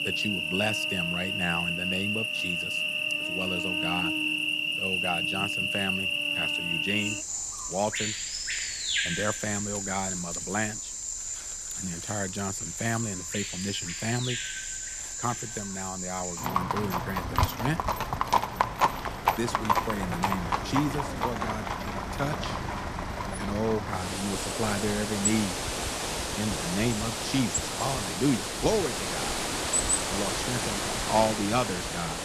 that you would bless them right now in the name of Jesus, as well as, oh God, the, oh God, Johnson family, Pastor Eugene Walton, and their family, oh God, and Mother Blanche, and the entire Johnson family, and the faithful mission family. Comfort them now in the hour going through and grant them strength. This we pray in the name of Jesus, Lord God, that you would touch. And oh God, that you would supply their every need in the name of Jesus. Hallelujah. Glory to God. And Lord, strengthen all, all the others, God,